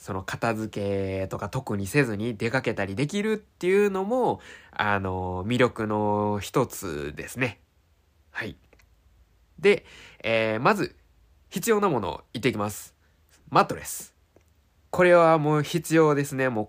その片付けとか特にせずに出かけたりできるっていうのもあの魅力の一つですねはいで、えー、まず必要なものをっていきますマットレスこれはもう必要ですねも